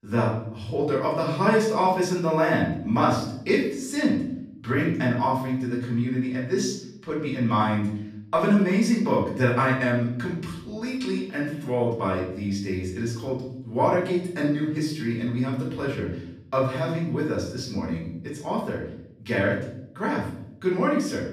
the holder of the highest office in the land must if sinned bring an offering to the community and this put me in mind of an amazing book that I am completely enthralled by these days. It is called Watergate and New History, and we have the pleasure of having with us this morning its author, Garrett Graff. Good morning, sir.